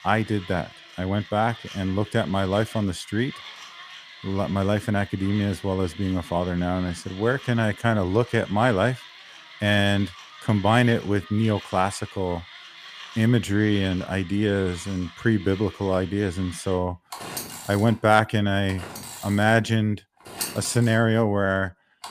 I did that. I went back and looked at my life on the street my life in academia, as well as being a father now. And I said, Where can I kind of look at my life and combine it with neoclassical imagery and ideas and pre biblical ideas? And so I went back and I imagined a scenario where